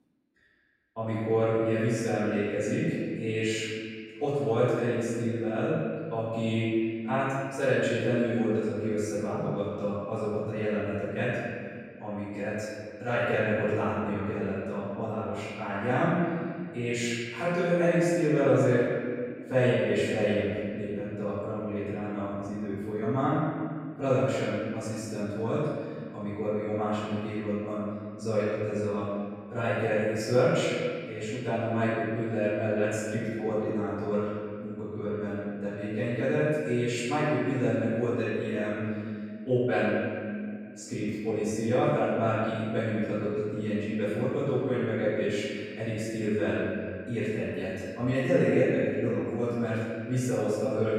amikor ugye visszaemlékezik, és ott volt Eric Stilvel, aki hát szerencsétlen ő volt az, aki összeválogatta azokat a jeleneteket, amiket Rikernek ott látnia kellett a halálos ágyám, és hát ő Eric Stilvel azért feljebb és feljebb lépett a ranglétrán az idők folyamán. Production Assistant volt, amikor még a második évadban zajlott ez a Riker Research, és utána Michael Piller mellett script koordinátor munkakörben tevékenykedett, és Michael Pillernek volt egy ilyen open script policy tehát bárki benyújthatott a TNG-be forgatókönyveket, és Eric Stilvel írt egyet. Ami egy elég érdekes dolog volt, mert visszahozta az